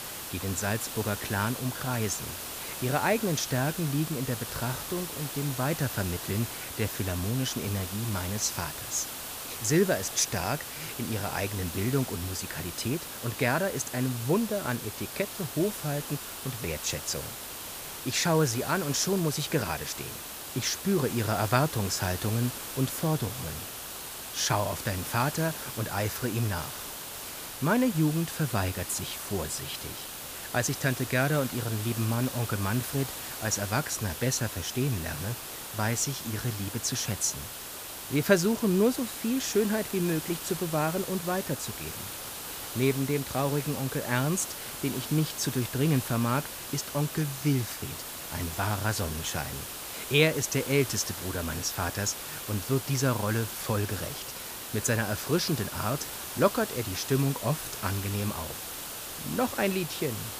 die den Salzburger Clan umkreisen. Ihre eigenen Stärken liegen in der Betrachtung und dem Weitervermitteln der philharmonischen Energie meines Vaters. Silva ist stark in ihrer eigenen Bildung und Musikalität, und Gerda ist ein Wunder an Etikette, Hofhalten und Wertschätzung. Ich schaue sie an und schon muss ich gerade stehen. Ich spüre ihre Erwartungshaltungen und Forderungen. Schau auf deinen Vater und eifre ihm nach. Meine Jugend verweigert sich vorsichtig. Als ich Tante Gerda und ihren lieben Mann Onkel Manfred als Erwachsener besser verstehen lerne, weiß ich ihre Liebe zu schätzen. Wir versuchen nur so viel Schönheit wie möglich zu bewahren und weiterzugeben. Neben dem traurigen Onkel Ernst, den ich nicht zu durchdringen vermag, ist Onkel Wilfried ein wahrer Sonnenschein. Er ist der älteste Bruder meines Vaters und wird dieser Rolle voll gerecht. Mit seiner erfrischenden Art lockert er die Stimmung oft angenehm auf. Noch ein Liedchen!